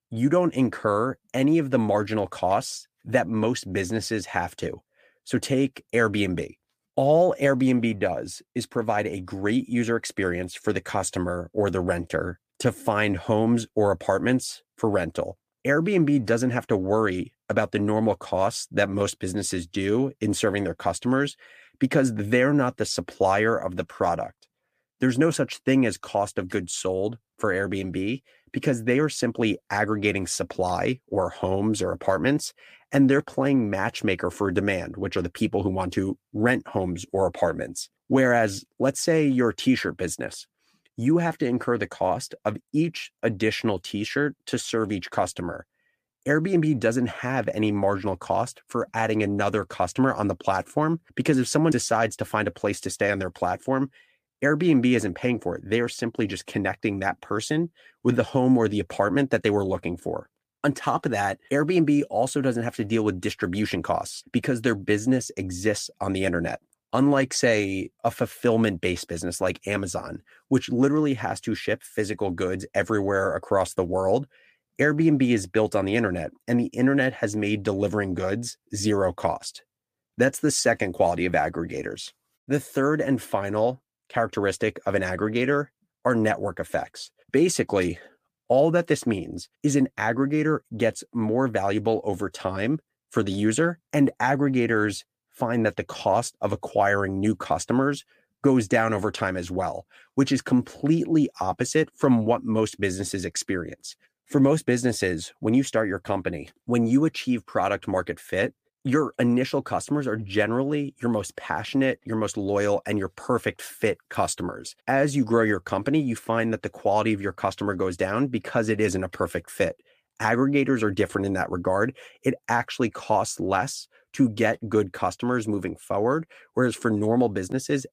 you don't incur any of the marginal costs that most businesses have to. So, take Airbnb. All Airbnb does is provide a great user experience for the customer or the renter to find homes or apartments for rental. Airbnb doesn't have to worry about the normal costs that most businesses do in serving their customers because they're not the supplier of the product. There's no such thing as cost of goods sold for Airbnb because they are simply aggregating supply or homes or apartments and they're playing matchmaker for demand which are the people who want to rent homes or apartments whereas let's say your t-shirt business you have to incur the cost of each additional t-shirt to serve each customer Airbnb doesn't have any marginal cost for adding another customer on the platform because if someone decides to find a place to stay on their platform Airbnb isn't paying for it. They are simply just connecting that person with the home or the apartment that they were looking for. On top of that, Airbnb also doesn't have to deal with distribution costs because their business exists on the internet. Unlike, say, a fulfillment based business like Amazon, which literally has to ship physical goods everywhere across the world, Airbnb is built on the internet and the internet has made delivering goods zero cost. That's the second quality of aggregators. The third and final Characteristic of an aggregator are network effects. Basically, all that this means is an aggregator gets more valuable over time for the user, and aggregators find that the cost of acquiring new customers goes down over time as well, which is completely opposite from what most businesses experience. For most businesses, when you start your company, when you achieve product market fit, your initial customers are generally your most passionate, your most loyal, and your perfect fit customers. As you grow your company, you find that the quality of your customer goes down because it isn't a perfect fit. Aggregators are different in that regard. It actually costs less to get good customers moving forward. Whereas for normal businesses,